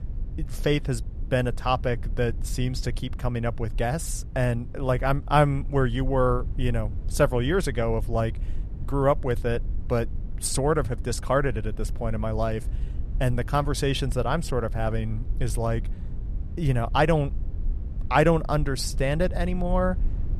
faith has been a topic that seems to keep coming up with guests and like i'm i'm where you were you know several years ago of like grew up with it but sort of have discarded it at this point in my life and the conversations that i'm sort of having is like you know i don't i don't understand it anymore